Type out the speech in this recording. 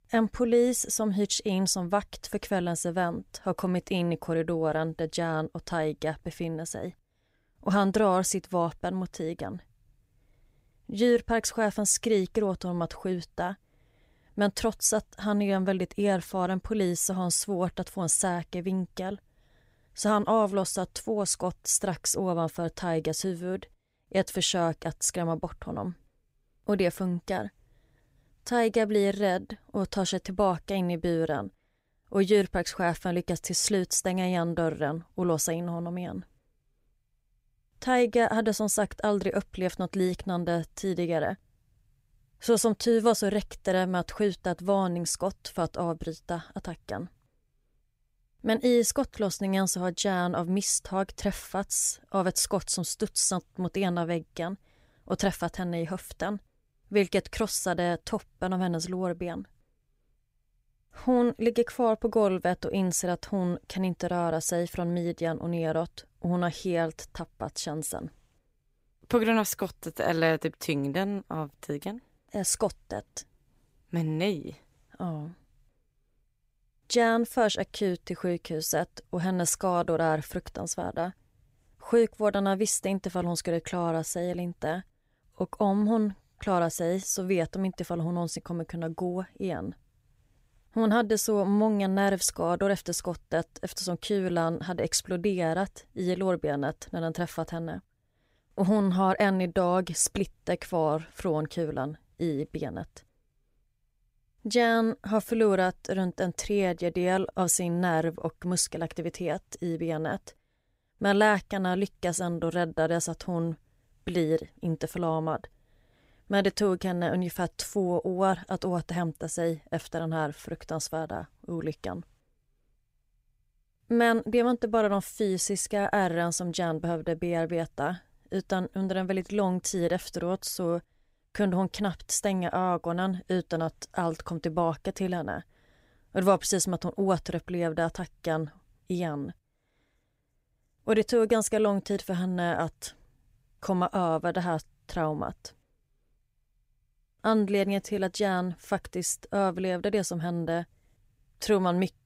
En polis som hyrts in som vakt för kvällens event har kommit in i korridoren där Jan och Taiga befinner sig. Och han drar sitt vapen mot tigen. Djurparkschefen skriker åt honom att skjuta men trots att han är en väldigt erfaren polis så har han svårt att få en säker vinkel. Så han avlossar två skott strax ovanför Taigas huvud i ett försök att skrämma bort honom. Och det funkar. Taiga blir rädd och tar sig tillbaka in i buren. Och djurparkschefen lyckas till slut stänga igen dörren och låsa in honom igen. Taiga hade som sagt aldrig upplevt något liknande tidigare. Så som tyvärr så räckte det med att skjuta ett varningsskott för att avbryta attacken. Men i skottlossningen så har Jan av misstag träffats av ett skott som studsat mot ena väggen och träffat henne i höften, vilket krossade toppen av hennes lårben. Hon ligger kvar på golvet och inser att hon kan inte röra sig från midjan och neråt och hon har helt tappat känslan. På grund av skottet eller typ tyngden av tigen? Är skottet. Men nej! Ja. Jan förs akut till sjukhuset och hennes skador är fruktansvärda. Sjukvårdarna visste inte om hon skulle klara sig eller inte. Och Om hon klarar sig så vet de inte om hon någonsin kommer kunna gå igen. Hon hade så många nervskador efter skottet eftersom kulan hade exploderat i lårbenet när den träffat henne. Och Hon har än i dag kvar från kulan i benet. Jan har förlorat runt en tredjedel av sin nerv och muskelaktivitet i benet. Men läkarna lyckas ändå rädda det så att hon blir inte förlamad. Men det tog henne ungefär två år att återhämta sig efter den här fruktansvärda olyckan. Men det var inte bara de fysiska ärren som Jan behövde bearbeta. Utan under en väldigt lång tid efteråt så- kunde hon knappt stänga ögonen utan att allt kom tillbaka till henne. Och Det var precis som att hon återupplevde attacken igen. Och Det tog ganska lång tid för henne att komma över det här traumat. Anledningen till att Jan faktiskt överlevde det som hände tror man